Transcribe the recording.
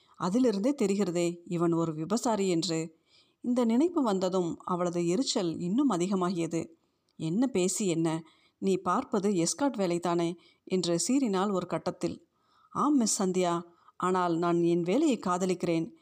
அதிலிருந்தே தெரிகிறதே இவன் ஒரு விபசாரி என்று இந்த நினைப்பு வந்ததும் அவளது எரிச்சல் இன்னும் அதிகமாகியது என்ன பேசி என்ன நீ பார்ப்பது எஸ்காட் வேலைதானே தானே என்று சீரினால் ஒரு கட்டத்தில் ஆம் மிஸ் சந்தியா ஆனால் நான் என் வேலையை